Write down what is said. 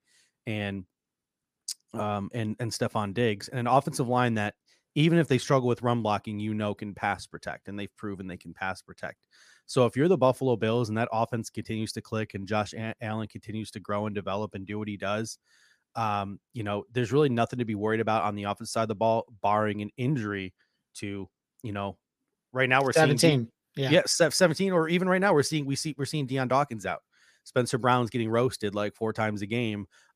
and um, and and stefan diggs and an offensive line that even if they struggle with run blocking, you know can pass protect, and they've proven they can pass protect. So if you're the Buffalo Bills and that offense continues to click, and Josh A- Allen continues to grow and develop and do what he does, um, you know there's really nothing to be worried about on the offense side of the ball, barring an injury. To you know, right now we're seventeen, seeing, yeah. yeah, seventeen, or even right now we're seeing we see we're seeing Deion Dawkins out. Spencer Brown's getting roasted like four times a game